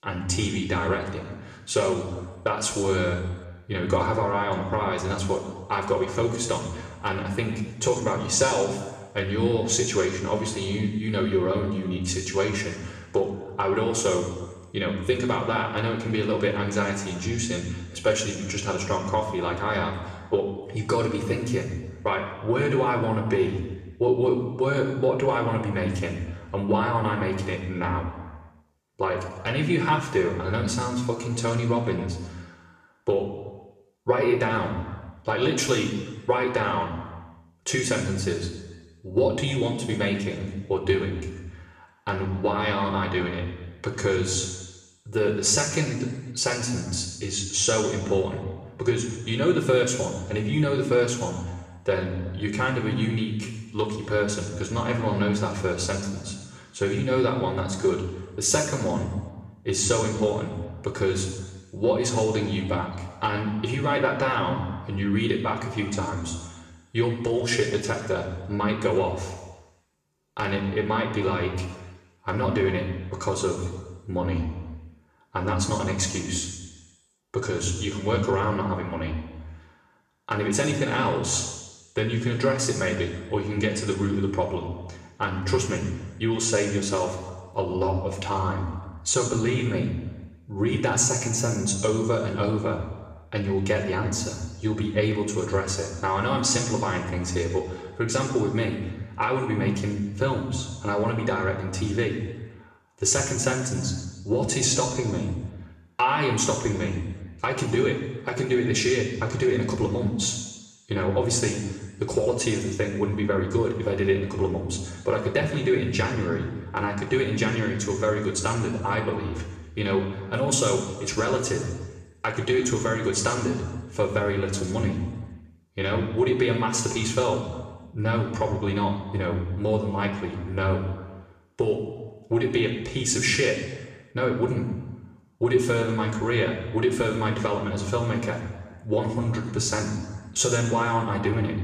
and tv directing so that's where you know we've got to have our eye on the prize and that's what I've got to be focused on and I think talking about yourself and your situation obviously you you know your own unique situation but I would also you know think about that I know it can be a little bit anxiety inducing especially if you've just had a strong coffee like I have but you've got to be thinking right where do I want to be what what where, what do I want to be making and why aren't I making it now like and if you have to and I know it sounds fucking Tony Robbins but write it down like, literally, write down two sentences. What do you want to be making or doing? And why aren't I doing it? Because the, the second sentence is so important because you know the first one. And if you know the first one, then you're kind of a unique, lucky person because not everyone knows that first sentence. So, if you know that one, that's good. The second one is so important because what is holding you back? And if you write that down, and you read it back a few times, your bullshit detector might go off. And it, it might be like, I'm not doing it because of money. And that's not an excuse because you can work around not having money. And if it's anything else, then you can address it maybe, or you can get to the root of the problem. And trust me, you will save yourself a lot of time. So believe me, read that second sentence over and over, and you will get the answer you'll be able to address it. Now I know I'm simplifying things here but for example with me I want to be making films and I want to be directing TV. The second sentence what is stopping me? I am stopping me. I can do it. I can do it this year. I could do it in a couple of months. You know, obviously the quality of the thing wouldn't be very good if I did it in a couple of months, but I could definitely do it in January and I could do it in January to a very good standard, I believe. You know, and also it's relative. I could do it to a very good standard. For very little money, you know, would it be a masterpiece film? No, probably not. You know, more than likely, no. But would it be a piece of shit? No, it wouldn't. Would it further my career? Would it further my development as a filmmaker? One hundred percent. So then, why aren't I doing it?